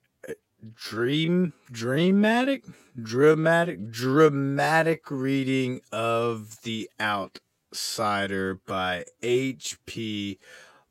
Dream, dramatic, dramatic, dramatic reading of The Outsider by H.P.